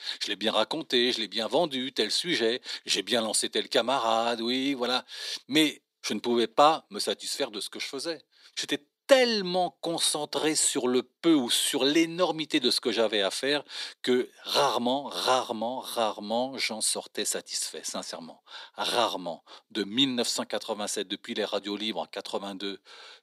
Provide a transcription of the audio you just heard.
je l'ai bien raconté, je l'ai bien vendu, tel sujet, j'ai bien lancé tel camarade, oui, voilà. Mais je ne pouvais pas me satisfaire de ce que je faisais. J'étais tellement concentré sur le peu ou sur l'énormité de ce que j'avais à faire que rarement, rarement, rarement j'en sortais satisfait, sincèrement, ouais. rarement. De 1987 depuis les radios libres en 82